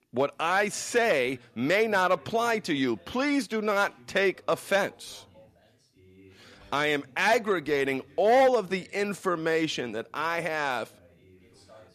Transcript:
What I say may not apply to you. Please do not take offense. I am aggregating all of the information that I have